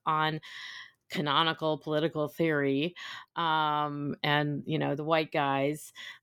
on canonical political theory um and you know the white guys